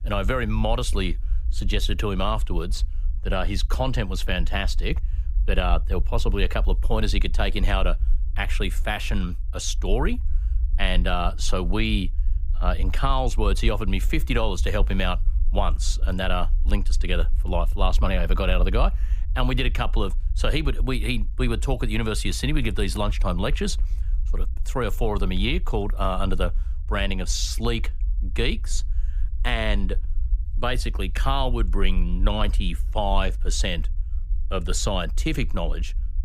and I very modestly suggested to him afterwards that uh, his content was fantastic, that uh, there were possibly a couple of pointers he could take in how to actually fashion a story. And uh, so we. Uh, in carl's words he offered me $50 to help him out once and that uh, linked us together for life last money i ever got out of the guy and we did a couple of so he would we, he, we would talk at the university of sydney we'd give these lunchtime lectures sort of three or four of them a year called uh, under the branding of sleek geeks and basically carl would bring 95% of the scientific knowledge